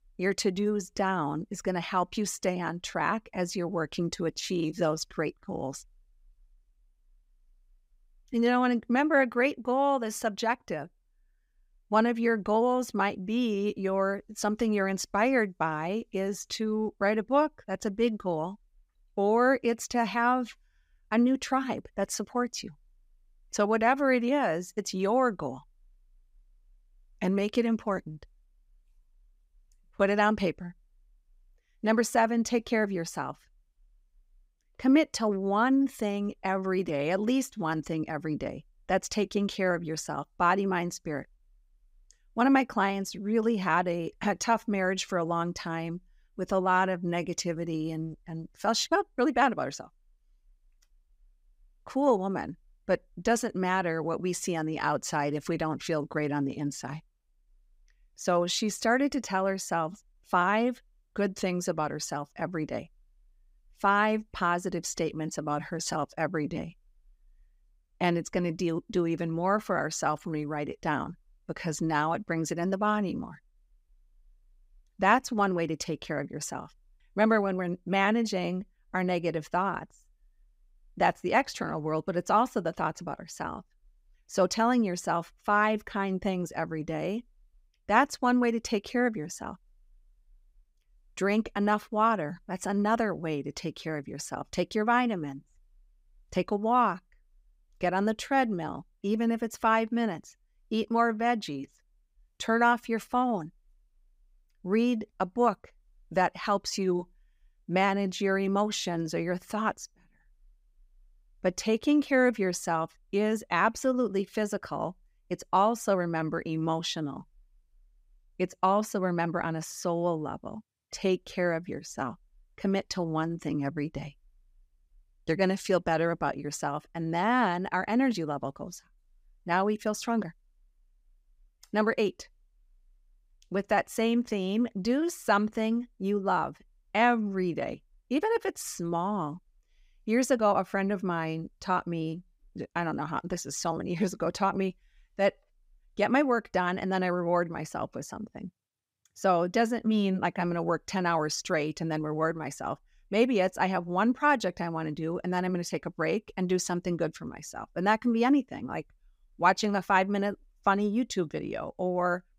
your to-dos down is gonna help you stay on track as you're working to achieve those great goals. And you don't want to remember a great goal is subjective one of your goals might be your something you're inspired by is to write a book that's a big goal or it's to have a new tribe that supports you so whatever it is it's your goal and make it important put it on paper number 7 take care of yourself commit to one thing every day at least one thing every day that's taking care of yourself body mind spirit one of my clients really had a had tough marriage for a long time with a lot of negativity and, and felt, she felt really bad about herself. Cool woman, but doesn't matter what we see on the outside if we don't feel great on the inside. So she started to tell herself five good things about herself every day, five positive statements about herself every day. And it's going to do, do even more for ourselves when we write it down. Because now it brings it in the body more. That's one way to take care of yourself. Remember, when we're managing our negative thoughts, that's the external world, but it's also the thoughts about ourselves. So, telling yourself five kind things every day, that's one way to take care of yourself. Drink enough water, that's another way to take care of yourself. Take your vitamins, take a walk, get on the treadmill, even if it's five minutes eat more veggies turn off your phone read a book that helps you manage your emotions or your thoughts better but taking care of yourself is absolutely physical it's also remember emotional it's also remember on a soul level take care of yourself commit to one thing every day you're going to feel better about yourself and then our energy level goes up now we feel stronger Number eight, with that same theme, do something you love every day, even if it's small. Years ago, a friend of mine taught me, I don't know how this is so many years ago, taught me that get my work done and then I reward myself with something. So it doesn't mean like I'm going to work 10 hours straight and then reward myself. Maybe it's I have one project I want to do and then I'm going to take a break and do something good for myself. And that can be anything like watching the five minute Funny YouTube video, or